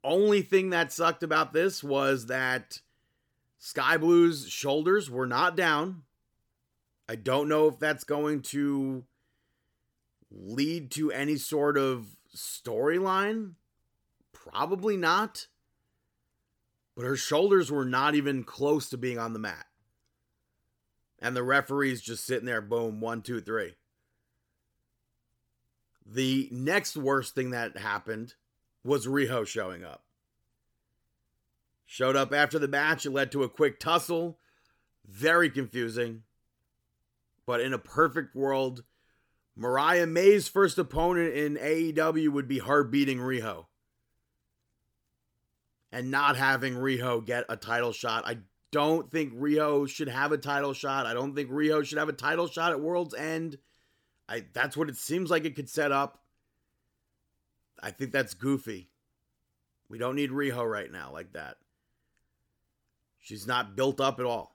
only thing that sucked about this was that Sky Blue's shoulders were not down. I don't know if that's going to lead to any sort of storyline. Probably not. But her shoulders were not even close to being on the mat. And the referee's just sitting there, boom, one, two, three. The next worst thing that happened was Riho showing up. Showed up after the match. It led to a quick tussle. Very confusing. But in a perfect world, Mariah May's first opponent in AEW would be heartbeating Riho, and not having Riho get a title shot. I don't think Riho should have a title shot. I don't think Riho should have a title shot at Worlds End. I that's what it seems like it could set up. I think that's goofy. We don't need Riho right now like that. She's not built up at all